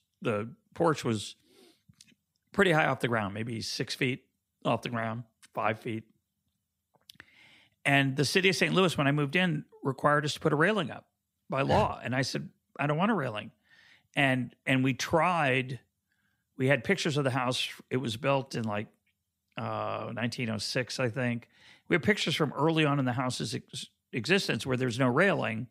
the porch was pretty high off the ground, maybe six feet off the ground, five feet. And the city of St. Louis, when I moved in, required us to put a railing up by law. Yeah. And I said, I don't want a railing and and we tried we had pictures of the house it was built in like uh, 1906 i think we had pictures from early on in the house's ex- existence where there's no railing